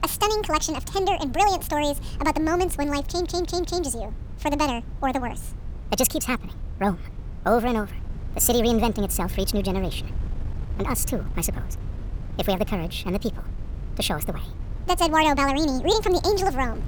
a stunning collection of tender and brilliant stories about the moments when life changes you, for the better or the worse. It just keeps happening, Rome, over and over, the city reinventing itself for each new generation. And us too, I suppose, if we have the courage and the people to show us the way. That's Eduardo Ballerini reading from The Angel of Rome,